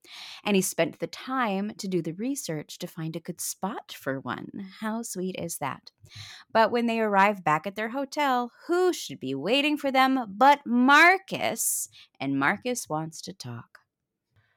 And he spent the time to do the research to find a good spot for one. How sweet is that? But when they arrive back at their hotel, who should be waiting for them but Marcus? And Marcus wants to talk.